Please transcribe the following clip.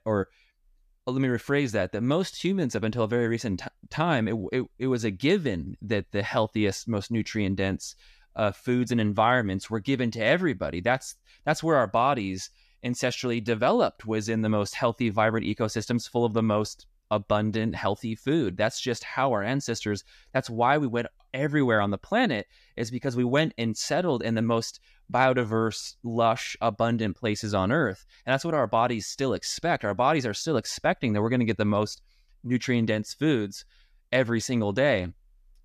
or well, let me rephrase that, that most humans, up until a very recent t- time, it, it, it was a given that the healthiest, most nutrient dense, uh, foods and environments were given to everybody. that's that's where our bodies ancestrally developed was in the most healthy, vibrant ecosystems full of the most abundant, healthy food. That's just how our ancestors, that's why we went everywhere on the planet is because we went and settled in the most biodiverse, lush, abundant places on earth. And that's what our bodies still expect. Our bodies are still expecting that we're going to get the most nutrient dense foods every single day.